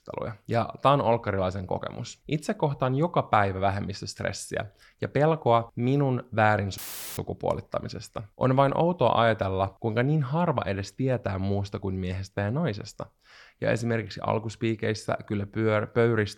Ja tämä on olkkarilaisen kokemus. Itse kohtaan joka päivä vähemmistö stressiä ja pelkoa minun väärin sukupuolittamisesta. On vain outoa ajatella, kuinka niin harva edes tietää muusta kuin miehestä ja naisesta. Ja esimerkiksi alkuspiikeissä kyllä pyör-